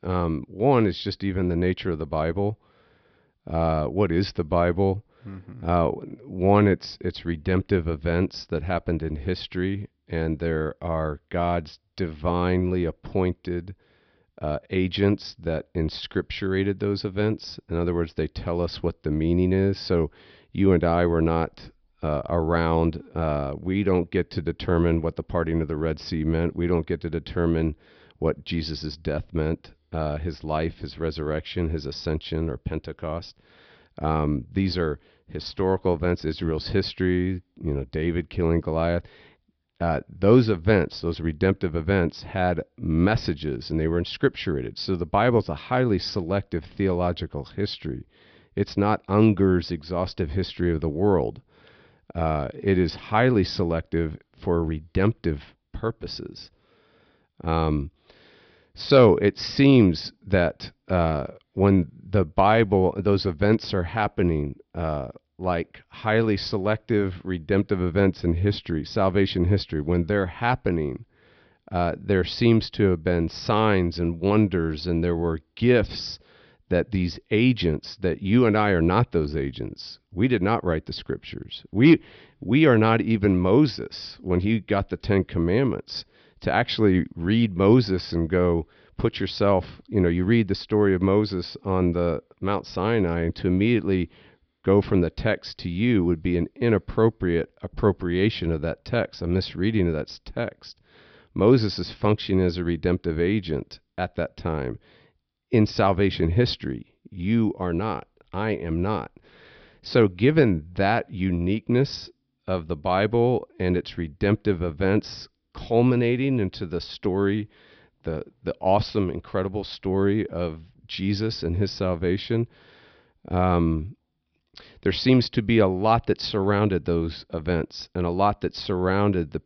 Um, one is just even the nature of the Bible. Uh, what is the Bible? Mm-hmm. Uh, one, it's it's redemptive events that happened in history, and there are God's divinely appointed uh, agents that inscripturated those events. In other words, they tell us what the meaning is. So, you and I were not uh, around. Uh, we don't get to determine what the parting of the Red Sea meant. We don't get to determine. What Jesus' death meant, uh, his life, his resurrection, his ascension or Pentecost. Um, these are historical events, Israel's history, you know, David killing Goliath. Uh, those events, those redemptive events, had messages and they were inscripturated. So the Bible is a highly selective theological history. It's not Unger's exhaustive history of the world. Uh, it is highly selective for redemptive purposes. Um. So it seems that uh, when the Bible, those events are happening, uh, like highly selective redemptive events in history, salvation history. When they're happening, uh, there seems to have been signs and wonders, and there were gifts that these agents that you and I are not. Those agents, we did not write the scriptures. We we are not even Moses when he got the Ten Commandments. To actually read Moses and go put yourself, you know, you read the story of Moses on the Mount Sinai, and to immediately go from the text to you would be an inappropriate appropriation of that text, a misreading of that text. Moses is functioning as a redemptive agent at that time in salvation history. You are not. I am not. So, given that uniqueness of the Bible and its redemptive events culminating into the story, the the awesome, incredible story of Jesus and his salvation. Um there seems to be a lot that surrounded those events and a lot that surrounded the